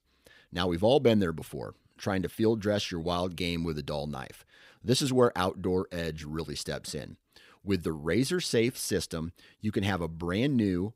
Now, we've all been there before, trying to field dress your wild game with a dull knife. This is where Outdoor Edge really steps in. With the Razor Safe system, you can have a brand new,